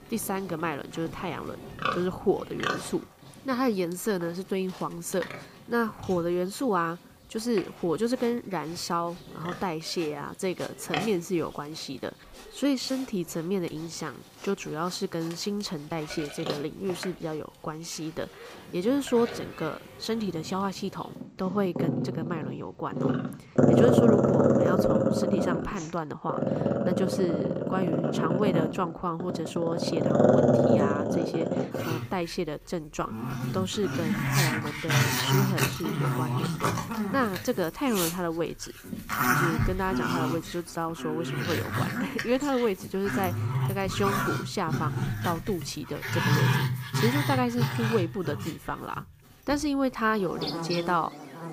第三个脉轮就是太阳轮，就是火的元素。那它的颜色呢是对应黄色。那火的元素啊，就是火，就是跟燃烧，然后代谢啊这个层面是有关系的。所以身体层面的影响，就主要是跟新陈代谢这个领域是比较有关系的。也就是说，整个身体的消化系统都会跟这个脉轮有关哦。也就是说，如果我们要从身体上判断的话，那就是关于肠胃的状况，或者说血糖的问题啊，这些呃代谢的症状，都是跟太阳轮的失衡是有关联的。那这个太阳轮它的位置。就是跟大家讲它的位置，就知道说为什么会有关，因为它的位置就是在大概胸骨下方到肚脐的这个位置，其实就大概是住胃部的地方啦。但是因为它有连接到